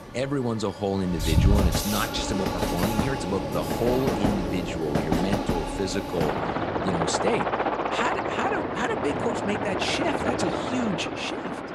Everyone's a whole individual. And it's not just about performing here. It's about the whole individual, your mental, physical, you know, state. How do how do how do big corps make that shift? That's a huge shift